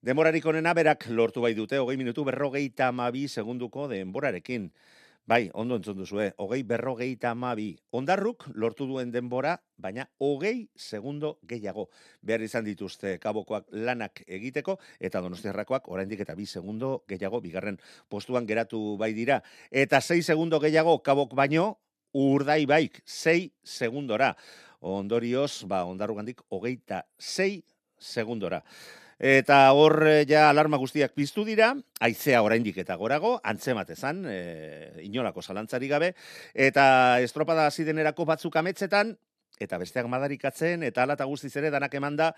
Demorarik onena berak lortu bai dute, hogei minutu berrogei tamabi segunduko denborarekin. Bai, ondo entzun duzu, hogei eh? berrogei tamabi. Ondarruk lortu duen denbora, baina hogei segundo gehiago. Behar izan dituzte kabokoak lanak egiteko, eta donostiarrakoak oraindik eta bi segundo gehiago, bigarren postuan geratu bai dira. Eta sei segundo gehiago kabok baino, urdai baik, 6 segundora. Ondorioz, ba, ondaru gandik, hogeita 6 segundora. Eta hor ja alarma guztiak piztu dira, haizea oraindik eta gorago, antzematezan, e, inolako zalantzarik gabe, eta estropada zidenerako batzuk ametsetan, eta besteak madarikatzen, eta alata guztiz ere danak emanda,